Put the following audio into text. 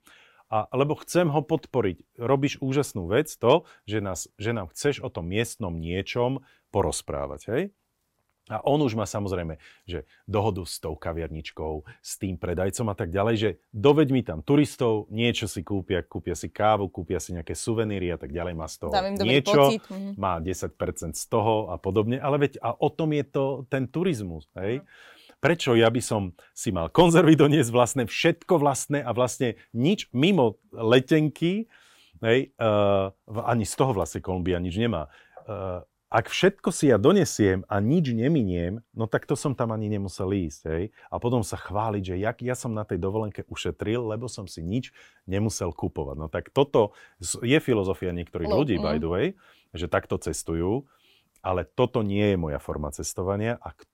lebo chcem ho podporiť. Robíš úžasnú vec to, že, nás, že nám chceš o tom miestnom niečom porozprávať, hej? A on už má samozrejme, že dohodu s tou kavierničkou s tým predajcom a tak ďalej, že doveď mi tam turistov, niečo si kúpia, kúpia si kávu, kúpia si nejaké suveníry a tak ďalej, má z toho Závim niečo, má 10% z toho a podobne. Ale veď a o tom je to ten turizmus, hej. Prečo ja by som si mal konzervy doniesť, vlastné, všetko vlastné a vlastne nič mimo letenky, hej, uh, ani z toho vlastne Kolumbia nič nemá, uh, ak všetko si ja donesiem a nič neminiem, no tak to som tam ani nemusel ísť. Hej? A potom sa chváliť, že ja, ja som na tej dovolenke ušetril, lebo som si nič nemusel kúpovať. No tak toto je filozofia niektorých mm-hmm. ľudí, by the way, že takto cestujú, ale toto nie je moja forma cestovania a k